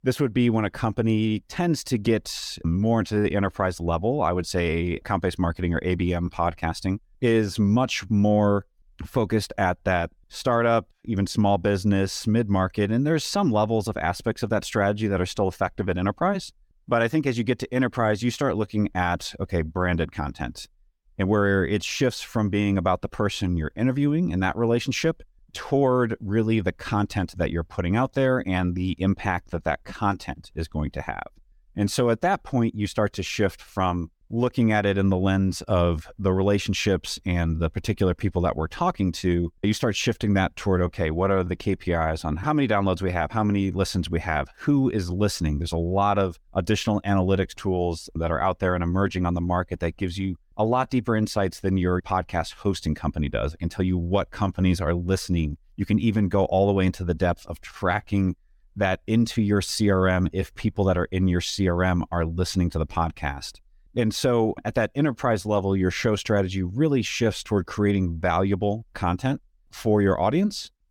This would be when a company tends to get more into the enterprise level. I would say account based marketing or ABM podcasting is much more focused at that startup, even small business, mid market. And there's some levels of aspects of that strategy that are still effective at enterprise. But I think as you get to enterprise, you start looking at, okay, branded content and where it shifts from being about the person you're interviewing in that relationship. Toward really the content that you're putting out there and the impact that that content is going to have. And so at that point, you start to shift from looking at it in the lens of the relationships and the particular people that we're talking to. You start shifting that toward okay, what are the KPIs on how many downloads we have, how many listens we have, who is listening? There's a lot of additional analytics tools that are out there and emerging on the market that gives you. A lot deeper insights than your podcast hosting company does and tell you what companies are listening. You can even go all the way into the depth of tracking that into your CRM if people that are in your CRM are listening to the podcast. And so, at that enterprise level, your show strategy really shifts toward creating valuable content for your audience